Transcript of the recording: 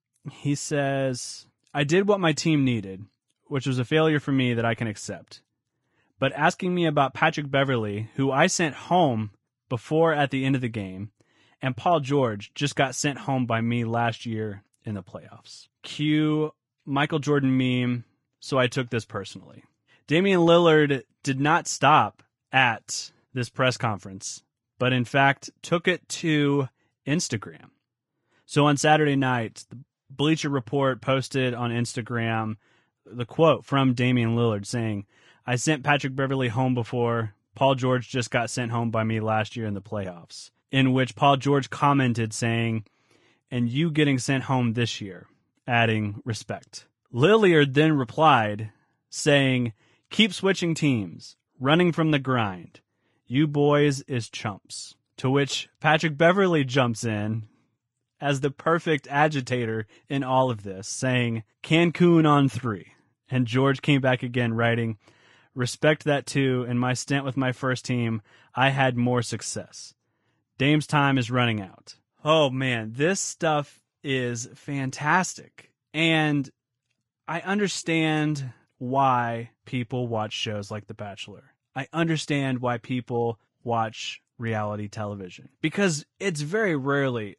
he says, I did what my team needed, which was a failure for me that I can accept, but asking me about Patrick Beverly, who I sent home before at the end of the game, and Paul George just got sent home by me last year in the playoffs. Cue Michael Jordan meme. So I took this personally. Damian Lillard did not stop at this press conference, but in fact took it to Instagram. So on Saturday night, the Bleacher Report posted on Instagram the quote from Damian Lillard saying, I sent Patrick Beverly home before. Paul George just got sent home by me last year in the playoffs, in which Paul George commented saying, and you getting sent home this year, adding respect. Lilliard then replied, saying, Keep switching teams, running from the grind. You boys is chumps. To which Patrick Beverly jumps in as the perfect agitator in all of this, saying, Cancun on three. And George came back again, writing, Respect that too. In my stint with my first team, I had more success. Dame's time is running out. Oh man, this stuff is fantastic. And I understand why people watch shows like The Bachelor. I understand why people watch reality television because it's very rarely